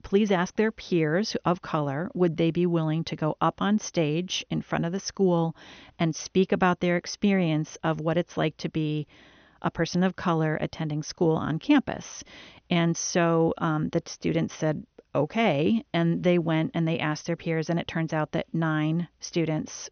Please ask their peers of color would they be willing to go up on stage in front of the school and speak about their experience of what it's like to be a person of color attending school on campus? And so um, the students said, okay. And they went and they asked their peers, and it turns out that nine students